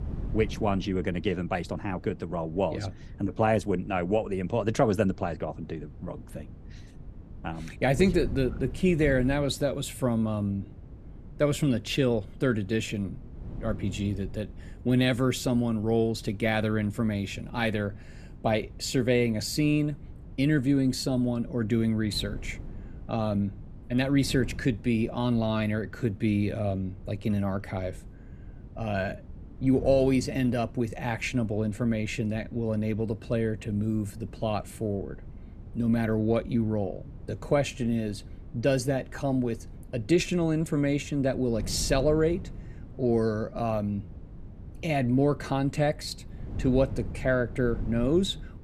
which ones you were going to give them based on how good the role was, yeah. and the players wouldn't know what the important. The trouble is, then the players go off and do the wrong thing. Um Yeah, I think that the the key there, and that was that was from um that was from the Chill Third Edition. RPG that, that whenever someone rolls to gather information, either by surveying a scene, interviewing someone, or doing research, um, and that research could be online or it could be um, like in an archive, uh, you always end up with actionable information that will enable the player to move the plot forward, no matter what you roll. The question is, does that come with additional information that will accelerate? or um, add more context to what the character knows